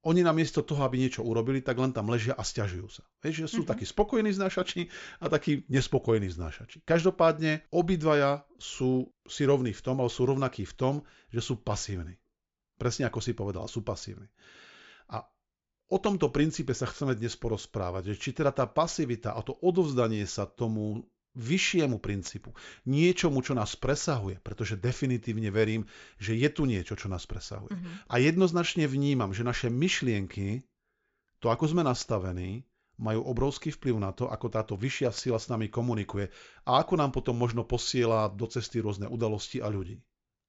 oni namiesto toho, aby niečo urobili, tak len tam ležia a stiažujú sa. Vieš, že sú mm-hmm. takí spokojní znášači a takí nespokojní znášači. Každopádne obidvaja sú si rovní v tom alebo sú rovnakí v tom, že sú pasívni. Presne ako si povedal, sú pasívni. A O tomto princípe sa chceme dnes porozprávať, že či teda tá pasivita a to odovzdanie sa tomu vyššiemu princípu, niečomu, čo nás presahuje, pretože definitívne verím, že je tu niečo, čo nás presahuje. Uh-huh. A jednoznačne vnímam, že naše myšlienky, to ako sme nastavení, majú obrovský vplyv na to, ako táto vyššia sila s nami komunikuje a ako nám potom možno posiela do cesty rôzne udalosti a ľudí.